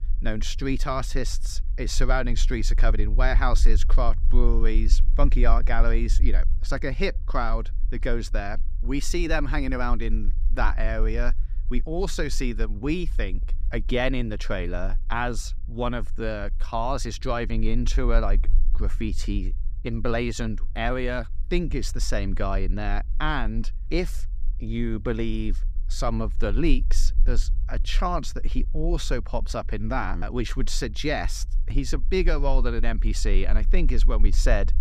known street artists its surrounding streets are covered in warehouses craft breweries funky art galleries you know it's like a hip crowd that goes there we see them hanging around in that area we also see that we think again in the trailer as one of the cars is driving into a like graffiti emblazoned area think it's the same guy in there and if you believe some of the leaks, there's a chance that he also pops up in that which would suggest he's a bigger role than an NPC. And I think is when we said